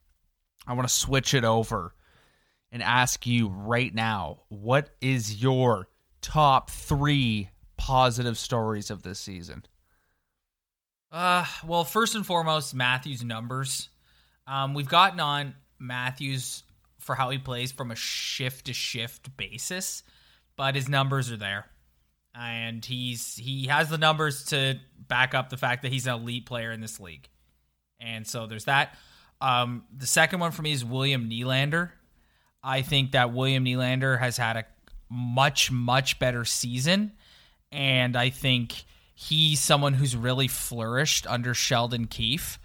I want to switch it over and ask you right now what is your top three positive stories of this season? Uh, well, first and foremost, Matthews numbers. Um, we've gotten on Matthews. For How he plays from a shift to shift basis, but his numbers are there and he's he has the numbers to back up the fact that he's an elite player in this league, and so there's that. Um, the second one for me is William Nylander. I think that William Nylander has had a much much better season, and I think he's someone who's really flourished under Sheldon Keefe,